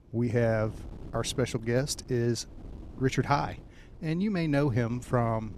we have our special guest is Richard High, and you may know him from